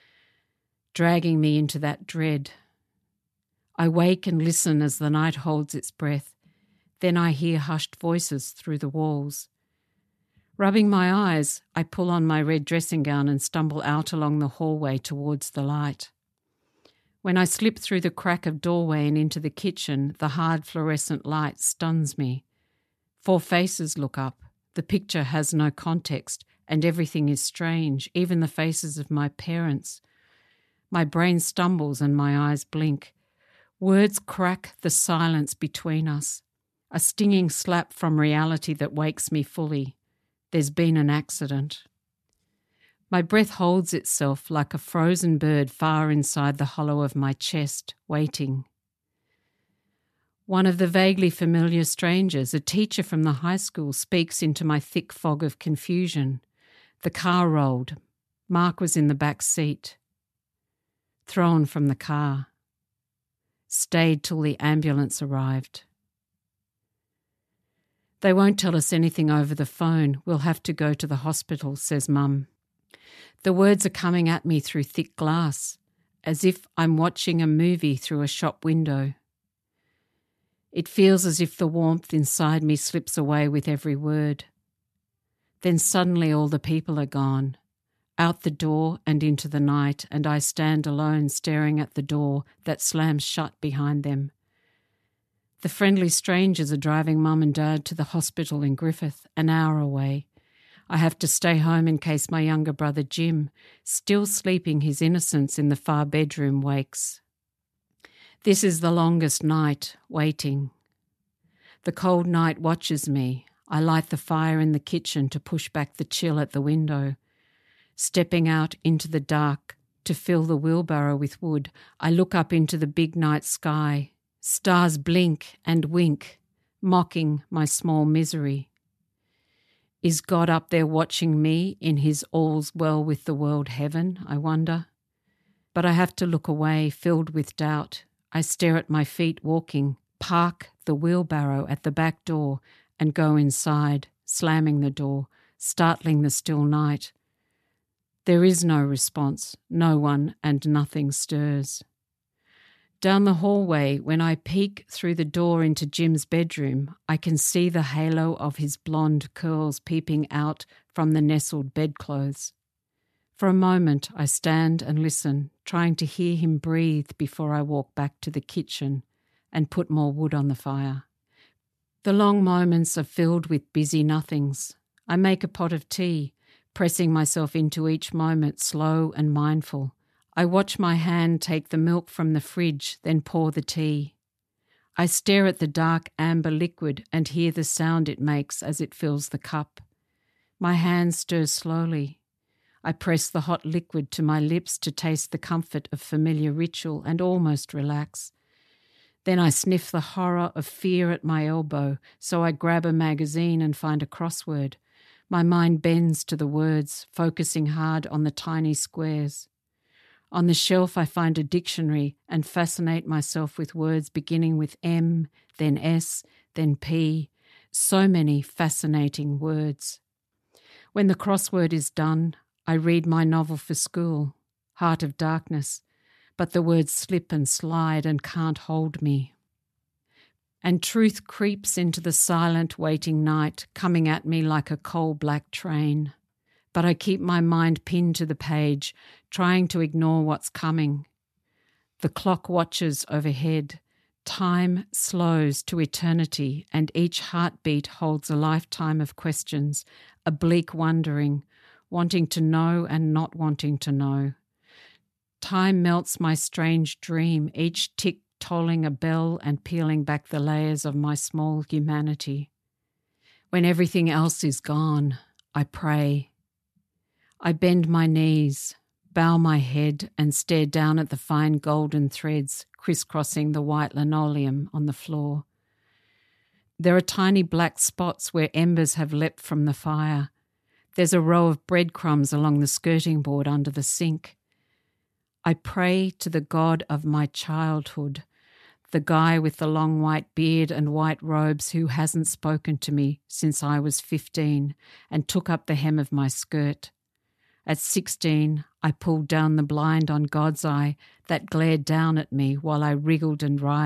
dragging me into that dread. I wake and listen as the night holds its breath. Then I hear hushed voices through the walls. Rubbing my eyes, I pull on my red dressing gown and stumble out along the hallway towards the light. When I slip through the crack of doorway and into the kitchen, the hard fluorescent light stuns me. Four faces look up. The picture has no context, and everything is strange, even the faces of my parents. My brain stumbles and my eyes blink. Words crack the silence between us. A stinging slap from reality that wakes me fully. There's been an accident. My breath holds itself like a frozen bird far inside the hollow of my chest, waiting. One of the vaguely familiar strangers, a teacher from the high school, speaks into my thick fog of confusion. The car rolled. Mark was in the back seat, thrown from the car. Stayed till the ambulance arrived. They won't tell us anything over the phone. We'll have to go to the hospital, says Mum. The words are coming at me through thick glass, as if I'm watching a movie through a shop window. It feels as if the warmth inside me slips away with every word. Then suddenly all the people are gone, out the door and into the night, and I stand alone staring at the door that slams shut behind them. The friendly strangers are driving mum and dad to the hospital in Griffith, an hour away. I have to stay home in case my younger brother Jim, still sleeping his innocence in the far bedroom, wakes. This is the longest night waiting. The cold night watches me. I light the fire in the kitchen to push back the chill at the window. Stepping out into the dark to fill the wheelbarrow with wood, I look up into the big night sky. Stars blink and wink, mocking my small misery. Is God up there watching me in His all's well with the world heaven? I wonder. But I have to look away, filled with doubt. I stare at my feet walking, park the wheelbarrow at the back door, and go inside, slamming the door, startling the still night. There is no response, no one, and nothing stirs. Down the hallway, when I peek through the door into Jim's bedroom, I can see the halo of his blonde curls peeping out from the nestled bedclothes. For a moment I stand and listen, trying to hear him breathe before I walk back to the kitchen and put more wood on the fire. The long moments are filled with busy nothings. I make a pot of tea, pressing myself into each moment slow and mindful. I watch my hand take the milk from the fridge, then pour the tea. I stare at the dark amber liquid and hear the sound it makes as it fills the cup. My hand stirs slowly. I press the hot liquid to my lips to taste the comfort of familiar ritual and almost relax. Then I sniff the horror of fear at my elbow, so I grab a magazine and find a crossword. My mind bends to the words, focusing hard on the tiny squares. On the shelf, I find a dictionary and fascinate myself with words beginning with M, then S, then P, so many fascinating words. When the crossword is done, I read my novel for school, Heart of Darkness, but the words slip and slide and can't hold me. And truth creeps into the silent, waiting night, coming at me like a coal black train. But I keep my mind pinned to the page, trying to ignore what's coming. The clock watches overhead. Time slows to eternity, and each heartbeat holds a lifetime of questions, a bleak wondering, wanting to know and not wanting to know. Time melts my strange dream, each tick tolling a bell and peeling back the layers of my small humanity. When everything else is gone, I pray. I bend my knees, bow my head, and stare down at the fine golden threads crisscrossing the white linoleum on the floor. There are tiny black spots where embers have leapt from the fire. There's a row of breadcrumbs along the skirting board under the sink. I pray to the God of my childhood, the guy with the long white beard and white robes who hasn't spoken to me since I was 15 and took up the hem of my skirt. At 16, I pulled down the blind on God's eye that glared down at me while I wriggled and